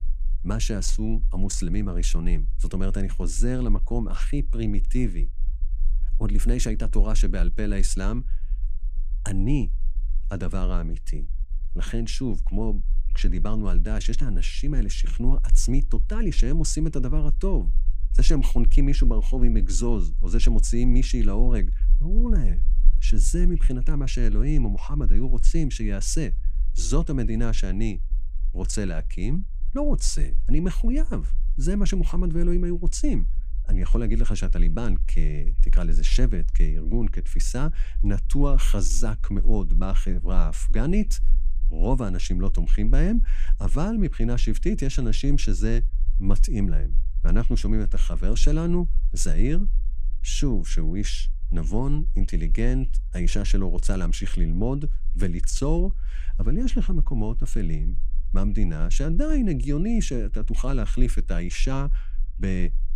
מה שעשו המוסלמים הראשונים. זאת אומרת, אני חוזר למקום הכי פרימיטיבי, עוד לפני שהייתה תורה שבעל פה לאסלאם, אני הדבר האמיתי. לכן שוב, כמו כשדיברנו על דאעש, יש לאנשים האלה שכנוע עצמי טוטלי שהם עושים את הדבר הטוב. זה שהם חונקים מישהו ברחוב עם אגזוז, או זה שמוציאים מישהי להורג, ברור להם. שזה מבחינתם מה שאלוהים ומוחמד היו רוצים שיעשה. זאת המדינה שאני רוצה להקים? לא רוצה, אני מחויב. זה מה שמוחמד ואלוהים היו רוצים. אני יכול להגיד לך שהטליבאן, תקרא לזה שבט, כארגון, כתפיסה, נטוע חזק מאוד בחברה האפגנית, רוב האנשים לא תומכים בהם, אבל מבחינה שבטית יש אנשים שזה מתאים להם. ואנחנו שומעים את החבר שלנו, זעיר, שוב, שהוא איש... נבון, אינטליגנט, האישה שלו רוצה להמשיך ללמוד וליצור, אבל יש לך מקומות אפלים מהמדינה שעדיין הגיוני שאתה תוכל להחליף את האישה